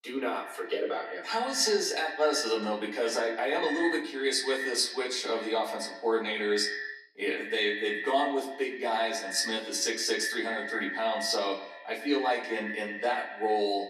do not forget about him. How is his athleticism, though? Because I, I am a little bit curious with this, which of the offensive coordinators they've, they've gone with big guys, and Smith is 6'6, 330 pounds. So I feel like in, in that role,